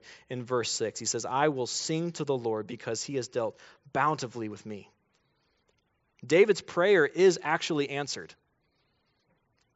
in verse 6 he says i will sing to the lord because he has dealt bountifully with me David's prayer is actually answered